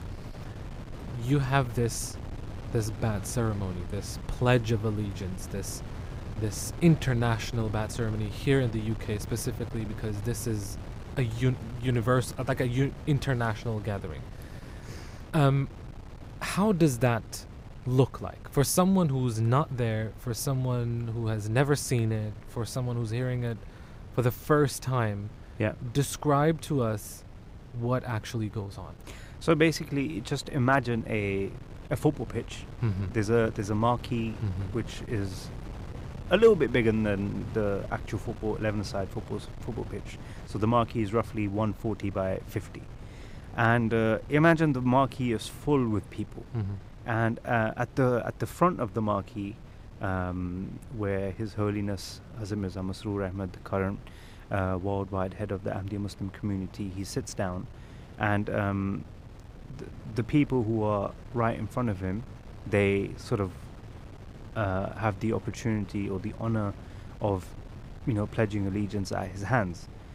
you have this this bat ceremony, this pledge of allegiance, this this international bat ceremony here in the UK specifically because this is a universal, like a international gathering. Um, how does that look like for someone who's not there? For someone who has never seen it? For someone who's hearing it for the first time? Yeah. Describe to us what actually goes on. So basically, just imagine a, a football pitch. Mm-hmm. There's a there's a marquee mm-hmm. which is a little bit bigger than the actual football eleven aside footballs football pitch. So the marquee is roughly one forty by fifty. And uh, imagine the marquee is full with people, mm-hmm. and uh, at the at the front of the marquee, um, where His Holiness azam Masroor Ahmed, the current uh, worldwide head of the Amdi Muslim community, he sits down, and um, the the people who are right in front of him, they sort of uh, have the opportunity or the honour of you know pledging allegiance at his hands,